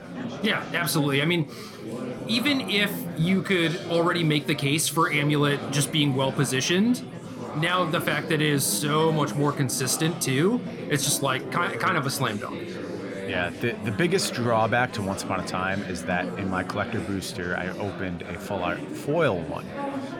yeah absolutely i mean even if you could already make the case for amulet just being well positioned now the fact that it is so much more consistent too it's just like kind of a slam dunk yeah the, the biggest drawback to once upon a time is that in my collector booster i opened a full art foil one